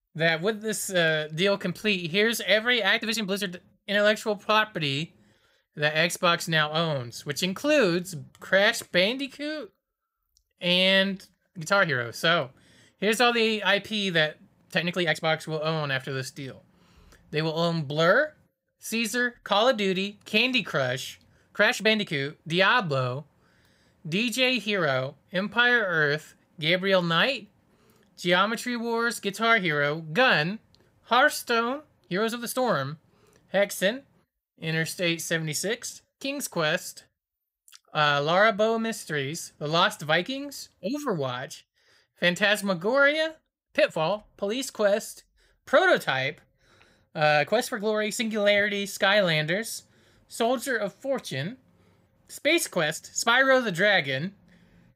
that with this uh deal complete here's every activision blizzard intellectual property that xbox now owns which includes crash bandicoot and guitar hero so Here's all the IP that technically Xbox will own after this deal. They will own Blur, Caesar, Call of Duty, Candy Crush, Crash Bandicoot, Diablo, DJ Hero, Empire Earth, Gabriel Knight, Geometry Wars, Guitar Hero, Gun, Hearthstone, Heroes of the Storm, Hexen, Interstate 76, King's Quest, uh, Lara Bo Mysteries, The Lost Vikings, Overwatch. Phantasmagoria, Pitfall, Police Quest, Prototype, uh, Quest for Glory, Singularity, Skylanders, Soldier of Fortune, Space Quest, Spyro the Dragon,